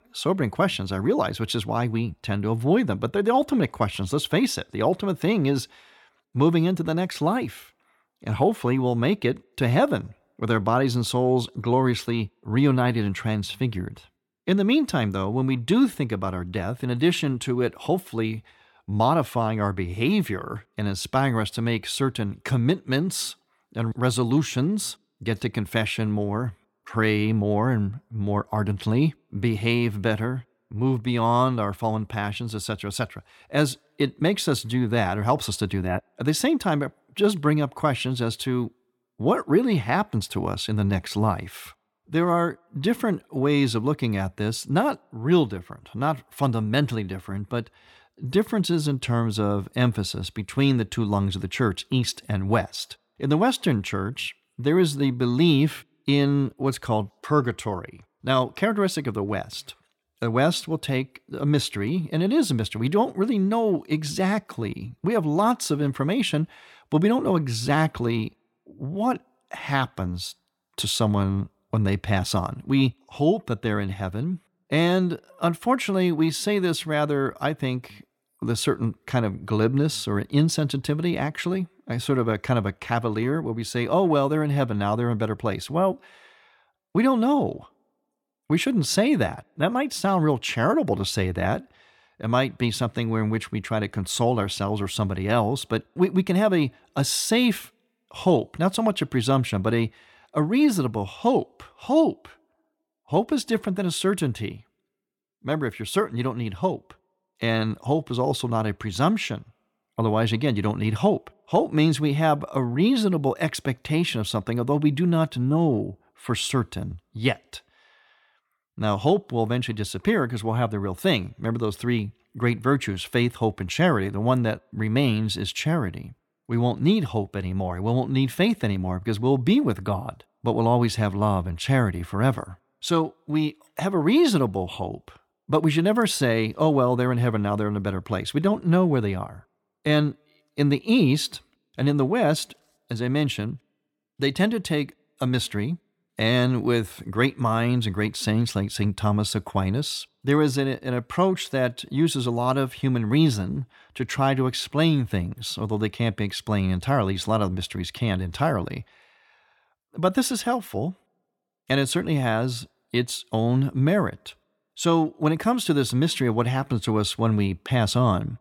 sobering questions i realize which is why we tend to avoid them but they're the ultimate questions let's face it the ultimate thing is moving into the next life and hopefully we'll make it to heaven, with our bodies and souls gloriously reunited and transfigured. In the meantime, though, when we do think about our death, in addition to it hopefully modifying our behavior and inspiring us to make certain commitments and resolutions, get to confession more, pray more and more ardently, behave better, move beyond our fallen passions, etc., etc., as it makes us do that or helps us to do that, at the same time it just bring up questions as to what really happens to us in the next life. There are different ways of looking at this, not real different, not fundamentally different, but differences in terms of emphasis between the two lungs of the church, East and West. In the Western church, there is the belief in what's called purgatory. Now, characteristic of the West, the West will take a mystery, and it is a mystery. We don't really know exactly. We have lots of information, but we don't know exactly what happens to someone when they pass on. We hope that they're in heaven. And unfortunately, we say this rather, I think, with a certain kind of glibness or insensitivity, actually. A sort of a kind of a cavalier where we say, oh, well, they're in heaven, now they're in a better place. Well, we don't know. We shouldn't say that. That might sound real charitable to say that. It might be something in which we try to console ourselves or somebody else, but we, we can have a, a safe hope, not so much a presumption, but a, a reasonable hope. Hope. Hope is different than a certainty. Remember, if you're certain, you don't need hope, and hope is also not a presumption. Otherwise, again, you don't need hope. Hope means we have a reasonable expectation of something, although we do not know for certain yet. Now, hope will eventually disappear because we'll have the real thing. Remember those three great virtues faith, hope, and charity. The one that remains is charity. We won't need hope anymore. We won't need faith anymore because we'll be with God, but we'll always have love and charity forever. So we have a reasonable hope, but we should never say, oh, well, they're in heaven now, they're in a better place. We don't know where they are. And in the East and in the West, as I mentioned, they tend to take a mystery and with great minds and great saints like st Saint thomas aquinas there is an, an approach that uses a lot of human reason to try to explain things although they can't be explained entirely so a lot of mysteries can't entirely but this is helpful and it certainly has its own merit so when it comes to this mystery of what happens to us when we pass on